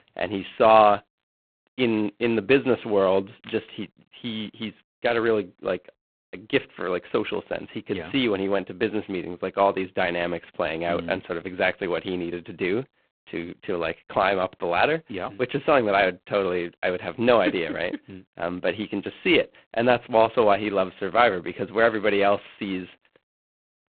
and he saw. In, in the business world, just he he he's got a really like a gift for like social sense. He could yeah. see when he went to business meetings like all these dynamics playing out mm. and sort of exactly what he needed to do to to like climb up the ladder. Yeah, which is something that I would totally I would have no idea, right? Um, but he can just see it, and that's also why he loves Survivor because where everybody else sees